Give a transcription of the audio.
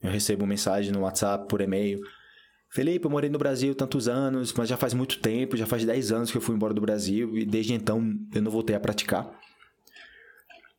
eu recebo uma mensagem no WhatsApp, por e-mail: Falei, eu morei no Brasil tantos anos, mas já faz muito tempo já faz 10 anos que eu fui embora do Brasil e desde então eu não voltei a praticar.